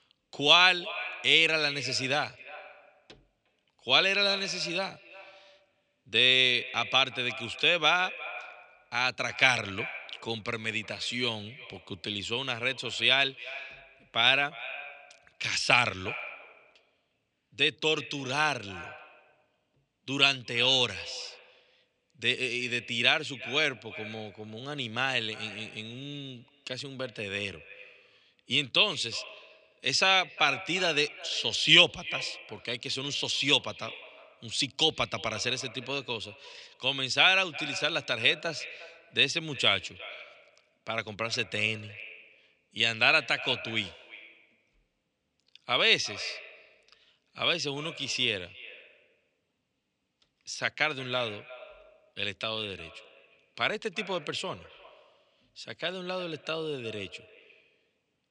¿Cuál era la necesidad? ¿Cuál era la necesidad? De, aparte de que usted va a atracarlo con premeditación porque utilizó una red social para cazarlo, de torturarlo durante horas y de, de tirar su cuerpo como, como un animal en, en un casi un vertedero y entonces esa partida de sociópatas porque hay que ser un sociópata un psicópata para hacer ese tipo de cosas comenzar a utilizar las tarjetas de ese muchacho para comprarse tenis y andar a tacotuí a veces a veces uno quisiera sacar de un lado el Estado de Derecho. Para este tipo de personas, sacar de un lado el Estado de Derecho